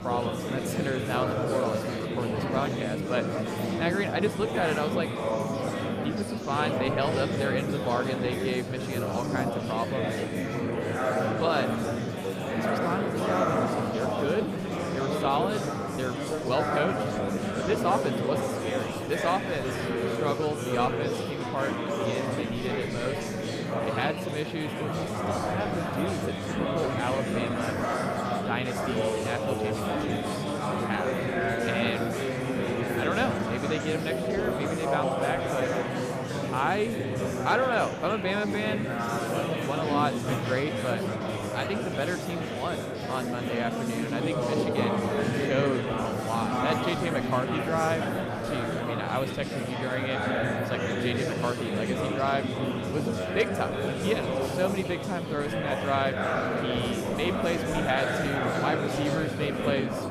problems. And that center is now in the portal as we record this broadcast. But Magarine, I just looked at it. I was like, defense was fine. They held up their end of the bargain. They gave Michigan all kinds of problems but this was not an elite alabama team they're good they were solid they're well coached but this offense wasn't scary this offense struggled the offense came apart at the end when they needed it most they had some issues and they just don't have the dudes that typical alabama dynasty national championship teams have and i don't know maybe they get them next year maybe they bounce back but i i don't know if i'm a bama fan look you've won a lot it's been great but I think the better team won on Monday afternoon and I think Michigan showed a lot. That JJ McCarthy drive to I mean I was texting you during it. It's like the JJ McCarthy legacy drive was big time. Like he had so many big time throws in that drive. He made plays when he had to. Wide receivers made plays